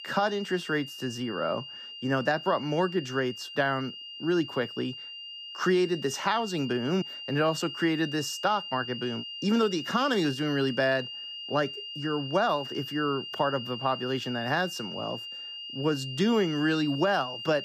cut interest rates to zero. You know, that brought mortgage rates down really quickly, created this housing boom, and it also created this stock market boom. Even though the economy was doing really bad, like your wealth, if you're part of a population that has some wealth, was doing really well. But